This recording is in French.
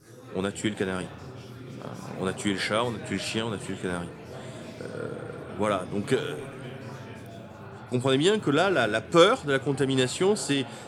On a tué le canari. On a tué le chat. On a tué le chien. On a tué le canari. Euh, voilà. Donc euh, comprenez bien que là la, la peur de la contamination c'est